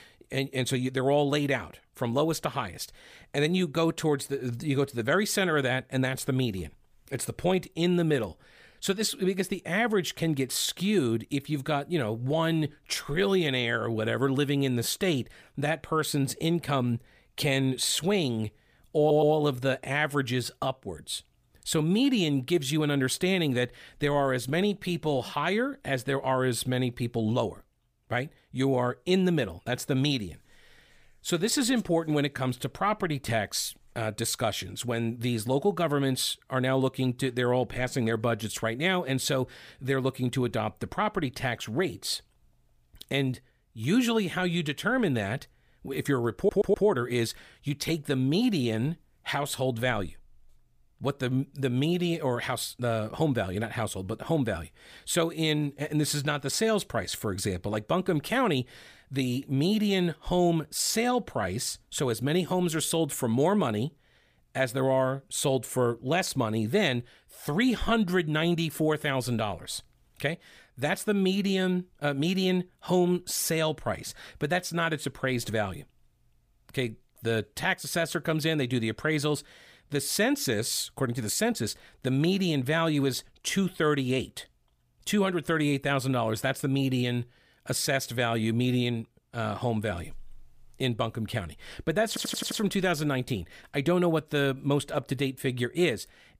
and, and so you, they're all laid out from lowest to highest, and then you go towards the you go to the very center of that, and that's the median. It's the point in the middle. So this because the average can get skewed if you've got, you know, one trillionaire or whatever living in the state, that person's income can swing all of the averages upwards. So median gives you an understanding that there are as many people higher as there are as many people lower, right? You are in the middle. That's the median. So this is important when it comes to property tax. Uh, discussions when these local governments are now looking to—they're all passing their budgets right now—and so they're looking to adopt the property tax rates. And usually, how you determine that if you're a reporter is you take the median household value, what the the median or house the home value, not household but home value. So in and this is not the sales price, for example, like Buncombe County, the median home sale price. So as many homes are sold for more money as there are sold for less money than $394,000. Okay? That's the median uh, median home sale price. But that's not its appraised value. Okay? The tax assessor comes in, they do the appraisals. The census, according to the census, the median value is 238. $238,000. That's the median assessed value, median uh, home value. In Buncombe County, but that's from 2019. I don't know what the most up-to-date figure is,